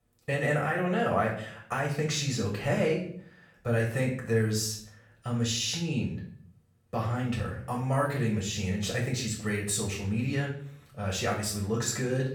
And, and I don't know. I, I think she's okay, but I think there's a machine behind her, a marketing machine. And I think she's great at social media. Uh, she obviously looks good.